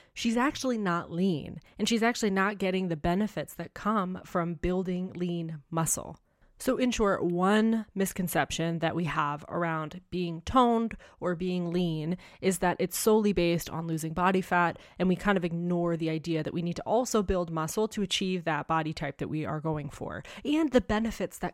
she's actually not lean and she's actually not getting the benefits that come from building lean muscle. So, in short, one misconception that we have around being toned or being lean is that it's solely based on losing body fat. And we kind of ignore the idea that we need to also build muscle to achieve that body type that we are going for and the benefits that